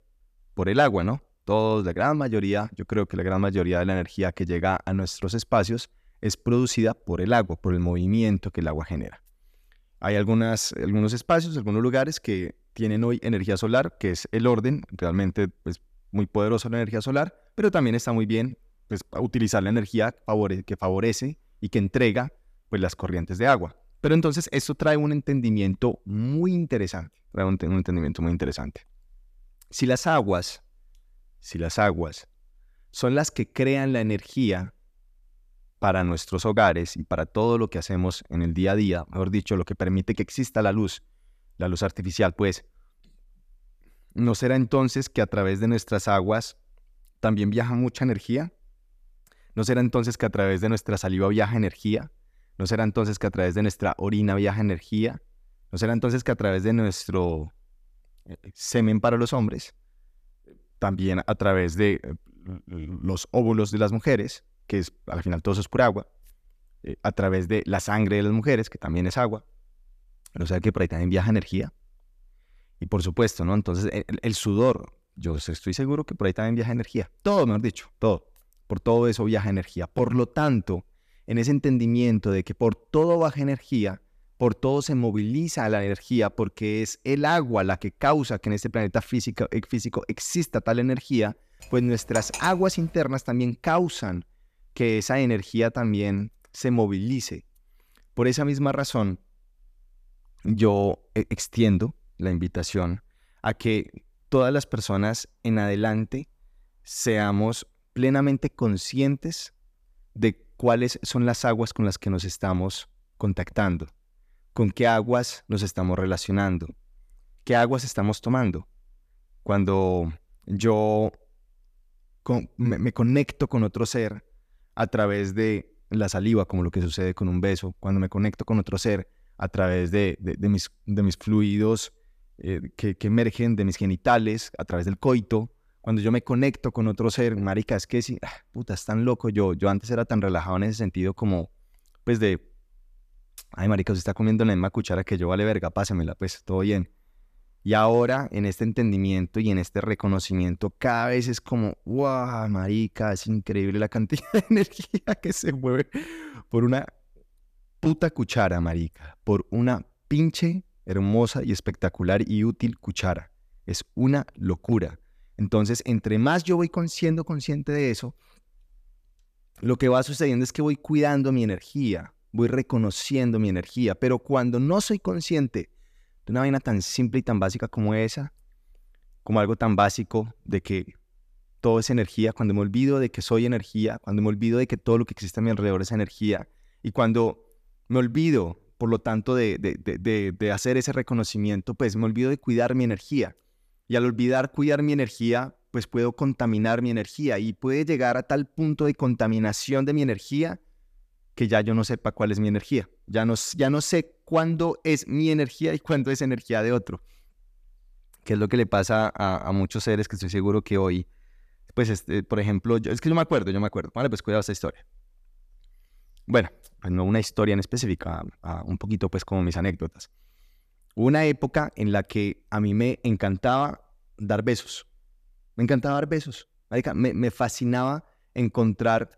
por el agua, ¿no? Todos, la gran mayoría, yo creo que la gran mayoría de la energía que llega a nuestros espacios es producida por el agua, por el movimiento que el agua genera. Hay algunas, algunos espacios, algunos lugares que tienen hoy energía solar, que es el orden, realmente es pues, muy poderosa la energía solar, pero también está muy bien pues, utilizar la energía favore- que favorece y que entrega pues, las corrientes de agua. Pero entonces eso trae un entendimiento muy interesante. Trae un, un entendimiento muy interesante. Si las aguas... Si las aguas son las que crean la energía para nuestros hogares y para todo lo que hacemos en el día a día, mejor dicho, lo que permite que exista la luz, la luz artificial, pues, ¿no será entonces que a través de nuestras aguas también viaja mucha energía? ¿No será entonces que a través de nuestra saliva viaja energía? ¿No será entonces que a través de nuestra orina viaja energía? ¿No será entonces que a través de nuestro eh, semen para los hombres? también a través de eh, los óvulos de las mujeres, que es, al final todo eso es pura agua, eh, a través de la sangre de las mujeres, que también es agua, Pero, o sea que por ahí también viaja energía, y por supuesto, ¿no? Entonces el, el sudor, yo estoy seguro que por ahí también viaja energía, todo, nos han dicho, todo, por todo eso viaja energía, por lo tanto, en ese entendimiento de que por todo baja energía, por todo se moviliza la energía, porque es el agua la que causa que en este planeta físico, físico exista tal energía, pues nuestras aguas internas también causan que esa energía también se movilice. Por esa misma razón, yo extiendo la invitación a que todas las personas en adelante seamos plenamente conscientes de cuáles son las aguas con las que nos estamos contactando. ¿Con qué aguas nos estamos relacionando? ¿Qué aguas estamos tomando? Cuando yo con, me, me conecto con otro ser a través de la saliva, como lo que sucede con un beso, cuando me conecto con otro ser a través de, de, de, mis, de mis fluidos eh, que, que emergen, de mis genitales, a través del coito, cuando yo me conecto con otro ser, Maricas, es que si, sí, ah, puta, es tan loco, yo, yo antes era tan relajado en ese sentido como, pues, de... Ay, Marica, usted está comiendo la misma cuchara que yo, vale verga, pásemela, pues, todo bien. Y ahora, en este entendimiento y en este reconocimiento, cada vez es como, wow, Marica, es increíble la cantidad de energía que se mueve por una puta cuchara, Marica, por una pinche hermosa y espectacular y útil cuchara. Es una locura. Entonces, entre más yo voy siendo consciente de eso, lo que va sucediendo es que voy cuidando mi energía voy reconociendo mi energía, pero cuando no soy consciente de una vaina tan simple y tan básica como esa, como algo tan básico de que todo es energía, cuando me olvido de que soy energía, cuando me olvido de que todo lo que existe a mi alrededor es energía, y cuando me olvido, por lo tanto, de, de, de, de hacer ese reconocimiento, pues me olvido de cuidar mi energía. Y al olvidar cuidar mi energía, pues puedo contaminar mi energía y puede llegar a tal punto de contaminación de mi energía. Que ya yo no sepa cuál es mi energía. Ya no, ya no sé cuándo es mi energía y cuándo es energía de otro. Que es lo que le pasa a, a muchos seres que estoy seguro que hoy. Pues, este, por ejemplo, yo. Es que yo me acuerdo, yo me acuerdo. Vale, pues cuidado esta historia. Bueno, pues no una historia en específica, un poquito, pues, como mis anécdotas. Hubo una época en la que a mí me encantaba dar besos. Me encantaba dar besos. Marica, me, me fascinaba encontrar